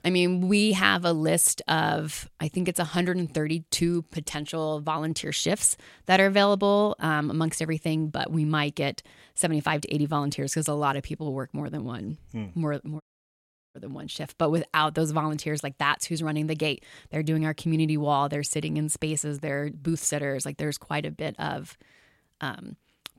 I mean, we have a list of I think it's 132 potential volunteer shifts that are available um, amongst everything. But we might get 75 to 80 volunteers because a lot of people work more than one hmm. more more than one shift. But without those volunteers, like that's who's running the gate. They're doing our community wall. They're sitting in spaces. They're booth sitters. Like there's quite a bit of. Um,